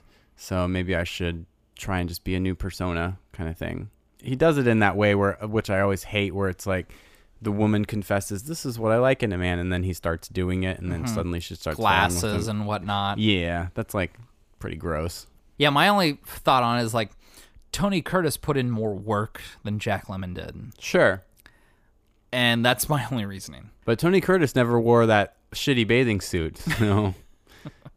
so maybe I should try and just be a new persona kind of thing. He does it in that way where which I always hate where it's like the woman confesses, "This is what I like in a man," and then he starts doing it, and then mm-hmm. suddenly she starts glasses with and whatnot. Yeah, that's like pretty gross. Yeah, my only thought on it is, like, Tony Curtis put in more work than Jack Lemon did. Sure, and that's my only reasoning. But Tony Curtis never wore that shitty bathing suit. No, so